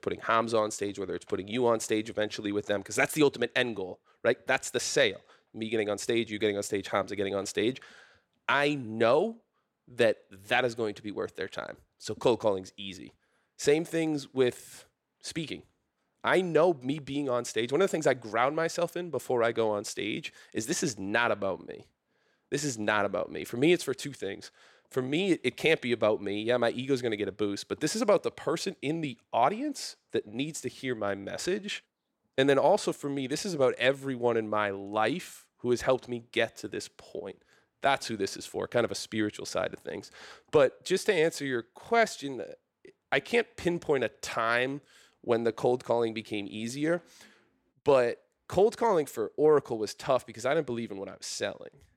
putting hams on stage whether it's putting you on stage eventually with them because that's the ultimate end goal right that's the sale me getting on stage you getting on stage hams getting on stage i know that that is going to be worth their time so cold calling is easy same things with speaking i know me being on stage one of the things i ground myself in before i go on stage is this is not about me this is not about me. For me, it's for two things. For me, it can't be about me. Yeah, my ego is going to get a boost, but this is about the person in the audience that needs to hear my message. And then also for me, this is about everyone in my life who has helped me get to this point. That's who this is for, kind of a spiritual side of things. But just to answer your question, I can't pinpoint a time when the cold calling became easier, but cold calling for Oracle was tough because I didn't believe in what I was selling.